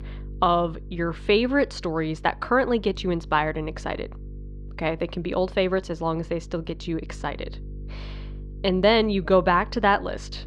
of your favorite stories that currently get you inspired and excited. Okay. They can be old favorites as long as they still get you excited. And then you go back to that list,